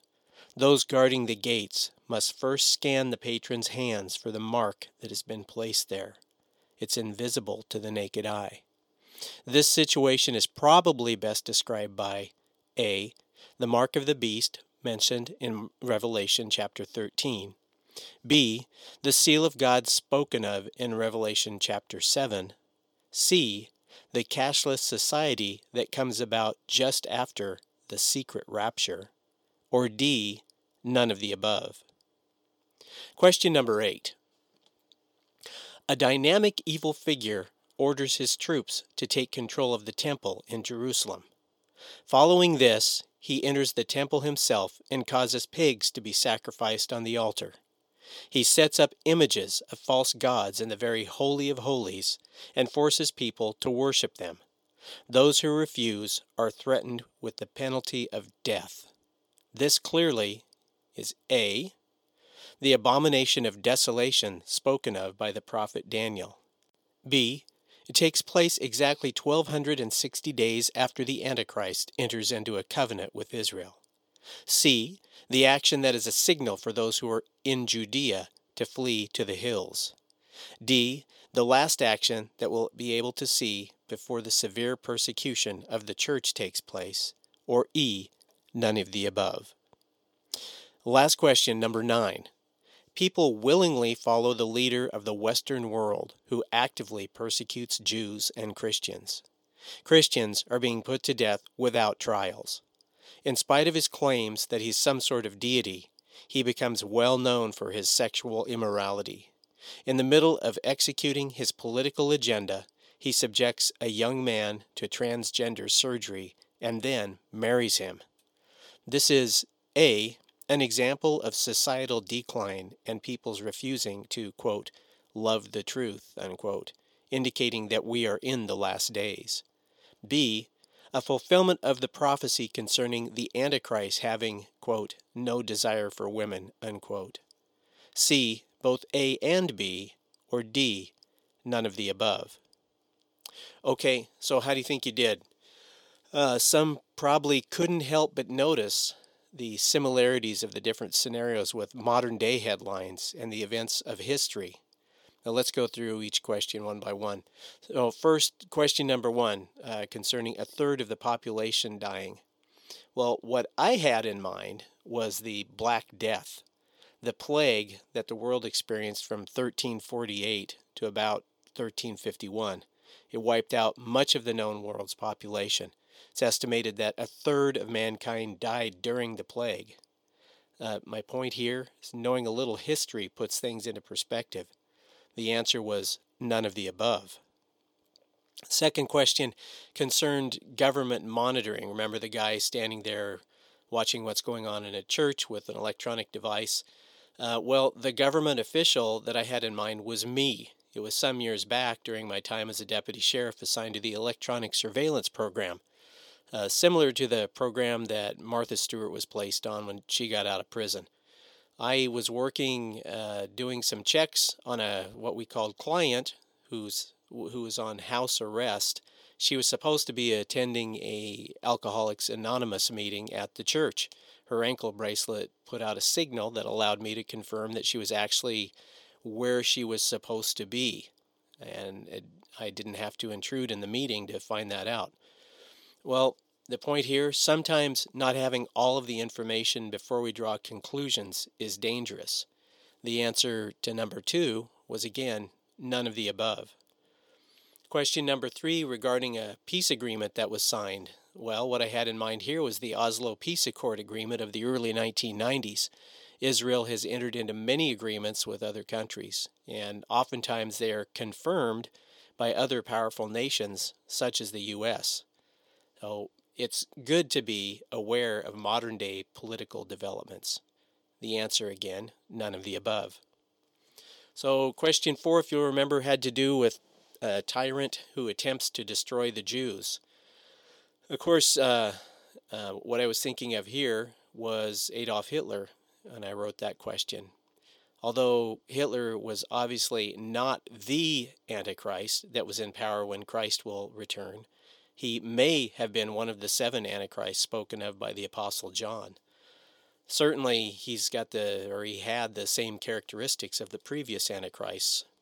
Those guarding the gates must first scan the patron's hands for the mark that has been placed there. It's invisible to the naked eye. This situation is probably best described by A. The mark of the beast mentioned in Revelation chapter 13, B. The seal of God spoken of in Revelation chapter 7, C. The cashless society that comes about just after the secret rapture, or D, none of the above. Question number eight A dynamic evil figure orders his troops to take control of the temple in Jerusalem. Following this, he enters the temple himself and causes pigs to be sacrificed on the altar. He sets up images of false gods in the very Holy of Holies and forces people to worship them. Those who refuse are threatened with the penalty of death this clearly is a the abomination of desolation spoken of by the prophet daniel b it takes place exactly 1260 days after the antichrist enters into a covenant with israel c the action that is a signal for those who are in judea to flee to the hills d the last action that will be able to see before the severe persecution of the church takes place or e None of the above. Last question, number nine. People willingly follow the leader of the Western world who actively persecutes Jews and Christians. Christians are being put to death without trials. In spite of his claims that he's some sort of deity, he becomes well known for his sexual immorality. In the middle of executing his political agenda, he subjects a young man to transgender surgery and then marries him. This is A an example of societal decline and people's refusing to quote love the truth unquote indicating that we are in the last days B a fulfillment of the prophecy concerning the antichrist having quote no desire for women unquote C both A and B or D none of the above Okay so how do you think you did uh, some probably couldn't help but notice the similarities of the different scenarios with modern day headlines and the events of history. Now, let's go through each question one by one. So, first, question number one uh, concerning a third of the population dying. Well, what I had in mind was the Black Death, the plague that the world experienced from 1348 to about 1351. It wiped out much of the known world's population. It's estimated that a third of mankind died during the plague. Uh, my point here is knowing a little history puts things into perspective. The answer was none of the above. Second question concerned government monitoring. Remember the guy standing there watching what's going on in a church with an electronic device? Uh, well, the government official that I had in mind was me. It was some years back during my time as a deputy sheriff assigned to the electronic surveillance program. Uh, similar to the program that Martha Stewart was placed on when she got out of prison, I was working, uh, doing some checks on a what we called client who's who was on house arrest. She was supposed to be attending a Alcoholics Anonymous meeting at the church. Her ankle bracelet put out a signal that allowed me to confirm that she was actually where she was supposed to be, and it, I didn't have to intrude in the meeting to find that out. Well, the point here sometimes not having all of the information before we draw conclusions is dangerous. The answer to number two was again, none of the above. Question number three regarding a peace agreement that was signed. Well, what I had in mind here was the Oslo Peace Accord Agreement of the early 1990s. Israel has entered into many agreements with other countries, and oftentimes they are confirmed by other powerful nations such as the U.S. So, oh, it's good to be aware of modern day political developments. The answer again, none of the above. So, question four, if you'll remember, had to do with a tyrant who attempts to destroy the Jews. Of course, uh, uh, what I was thinking of here was Adolf Hitler, and I wrote that question. Although Hitler was obviously not the Antichrist that was in power when Christ will return. He may have been one of the seven Antichrists spoken of by the Apostle John. Certainly, he's got the, or he had the same characteristics of the previous Antichrists.